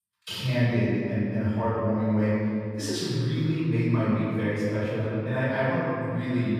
candid and, and heartwarming way. this has really made my week very special and and i I want to really